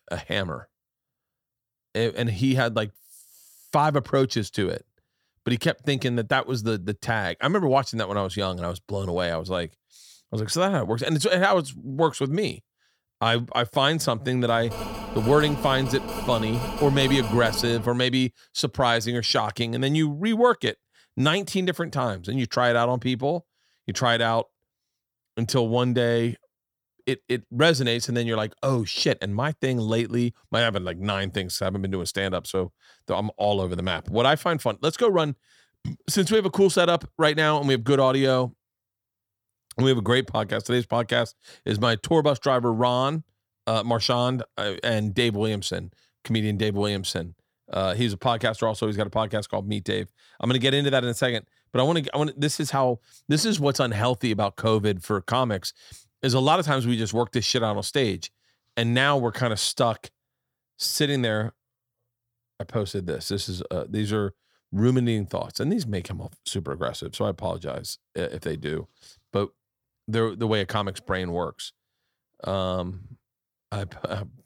a hammer. And he had like five approaches to it, but he kept thinking that that was the the tag. I remember watching that when I was young and I was blown away. I was like, I was like, so that works. And it's how it works with me. I I find something that I, the wording finds it funny, or maybe aggressive, or maybe surprising, or shocking, and then you rework it nineteen different times, and you try it out on people. You try it out until one day it it resonates, and then you're like, "Oh shit!" And my thing lately, my haven't like nine things. I haven't been doing stand up, so I'm all over the map. What I find fun. Let's go run. Since we have a cool setup right now, and we have good audio, and we have a great podcast. Today's podcast is my tour bus driver, Ron. Uh, Marchand, uh, and Dave Williamson comedian, Dave Williamson. Uh, he's a podcaster. Also, he's got a podcast called meet Dave. I'm going to get into that in a second, but I want to, I want this is how, this is what's unhealthy about COVID for comics is a lot of times we just work this shit out on stage and now we're kind of stuck sitting there. I posted this. This is uh these are ruminating thoughts and these make him all super aggressive. So I apologize if they do, but they're the way a comic's brain works. Um, i